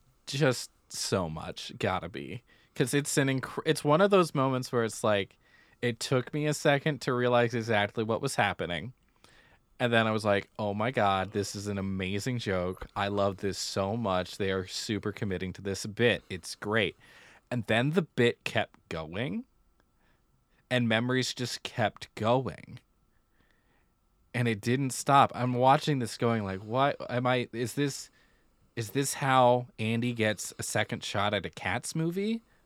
Just so much gotta be because it's an inc- it's one of those moments where it's like it took me a second to realize exactly what was happening. And then I was like, "Oh my God, this is an amazing joke. I love this so much. They are super committing to this bit. It's great. And then the bit kept going and memories just kept going. And it didn't stop. I'm watching this, going like, "What am I? Is this, is this how Andy gets a second shot at a Cats movie?